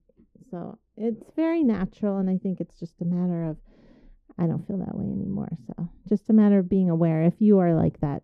so it's very natural. And I think it's just a matter of, I don't feel that way anymore. So just a matter of being aware. If you are like that,